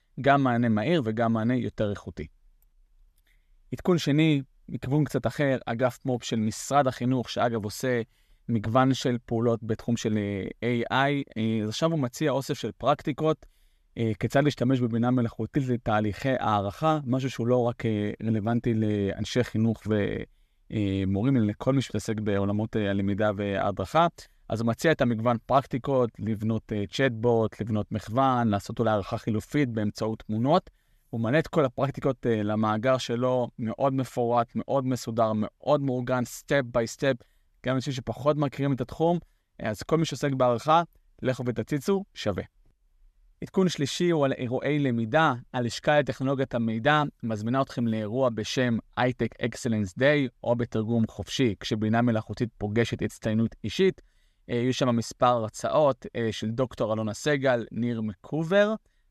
גם מענה מהיר וגם מענה יותר איכותי. עדכון שני, מכיוון קצת אחר, אגף מו"פ של משרד החינוך, שאגב עושה מגוון של פעולות בתחום של AI, אז עכשיו הוא מציע אוסף של פרקטיקות, כיצד להשתמש בבינה מלאכותית לתהליכי הערכה, משהו שהוא לא רק רלוונטי לאנשי חינוך ומורים, אלא לכל מי שמתעסק בעולמות הלמידה וההדרכה. אז הוא מציע את המגוון פרקטיקות, לבנות צ'טבוט, לבנות מחוון, לעשות אולי הערכה חילופית באמצעות תמונות. הוא מנה את כל הפרקטיקות למאגר שלו, מאוד מפורט, מאוד מסודר, מאוד מאורגן, סטפ ביי סטפ, גם אנשים שפחות מכירים את התחום. אז כל מי שעוסק בערכה, לכו ותציצו, שווה. עדכון שלישי הוא על אירועי למידה, הלשכה לטכנולוגיית המידע מזמינה אתכם לאירוע בשם הייטק אקסלנס דיי או בתרגום חופשי, כשבינה מלאכותית פוגשת הצטיינות אישית. יהיו אה, שם מספר הרצאות אה, של דוקטור אלונה סגל, ניר מקובר